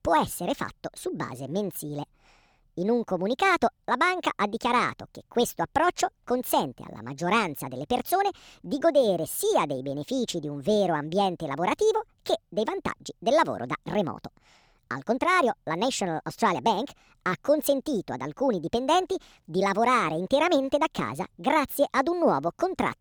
può essere fatto su base mensile. In un comunicato la banca ha dichiarato che questo approccio consente alla maggioranza delle persone di godere sia dei benefici di un vero ambiente lavorativo che dei vantaggi del lavoro da remoto. Al contrario, la National Australia Bank ha consentito ad alcuni dipendenti di lavorare interamente da casa grazie ad un nuovo